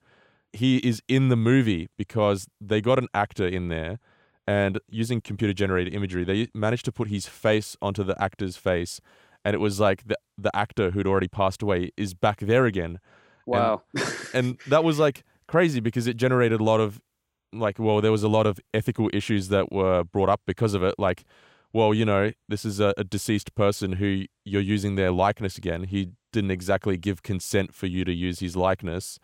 He is in the movie because they got an actor in there, and using computer generated imagery, they managed to put his face onto the actor's face, and it was like the the actor who'd already passed away is back there again. Wow! And, and that was like crazy because it generated a lot of. Like, well, there was a lot of ethical issues that were brought up because of it, like, well, you know, this is a deceased person who you're using their likeness again. He didn't exactly give consent for you to use his likeness.